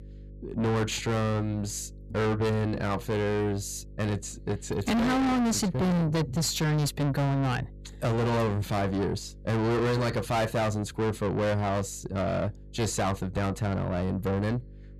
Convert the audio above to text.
Nordstrom's, Urban Outfitters, and it's it's it's. And how long has it been that this journey's been going on? a little over five years and we're in like a 5000 square foot warehouse uh just south of downtown la in vernon